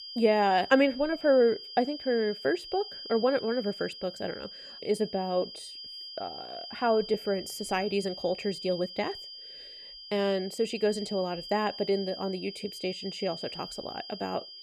Yeah. I mean one of her I think her first book, or one of, one of her first books, I don't know, is about uh, how different societies and cultures deal with death and so she goes into a lot of that but in the on the youtube station she also talks a lot about